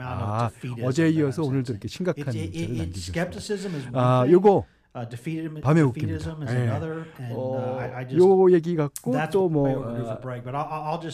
아, 어제에 이어서 오늘도 이렇게 심각한 문자를 남겨주셨습니다. 아, 요거, 밤에 웃깁니다. 예, 어, 요 얘기 갖고 또 뭐, 아,